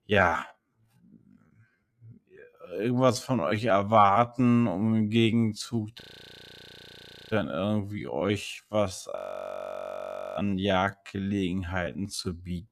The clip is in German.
ja, irgendwas von euch erwarten, um im Gegenzug dann irgendwie euch was an Jagdgelegenheiten zu